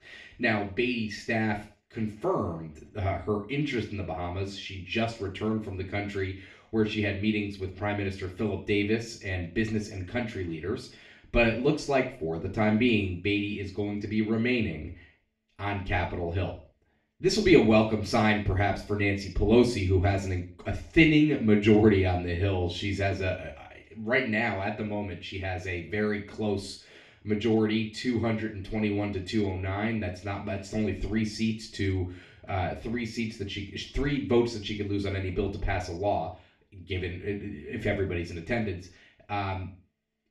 Now, Beatty's staff confirmed uh, her interest in the Bahamas. She just returned from the country where she had meetings with Prime Minister Philip Davis and business and country leaders but it looks like for the time being beatty is going to be remaining on capitol hill this will be a welcome sign perhaps for nancy pelosi who has an, a thinning majority on the hill she has a right now at the moment she has a very close majority 221 to 209 that's not that's only three seats to uh, three seats that she three votes that she could lose on any bill to pass a law given if everybody's in attendance um,